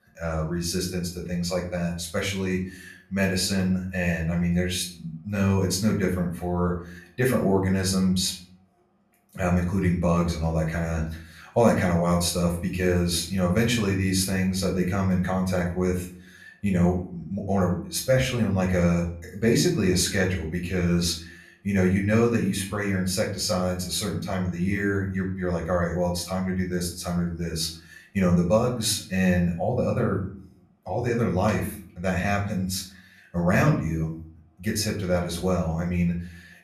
uh, resistance to things like that, especially medicine. And I mean, there's no, it's no different for different organisms, um, including bugs and all that kind of, all that kind of wild stuff. Because you know, eventually, these things that they come in contact with, you know, on a especially on like a basically a schedule, because you know you know that you spray your insecticides a certain time of the year you're, you're like all right well it's time to do this it's time to do this you know and the bugs and all the other all the other life that happens around you gets hip to that as well i mean